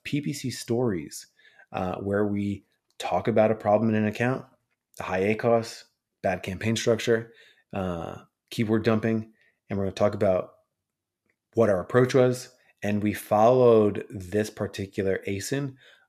PPC stories uh, where we talk about a problem in an account, the high A costs. Bad campaign structure, uh, keyword dumping, and we're gonna talk about what our approach was. And we followed this particular ASIN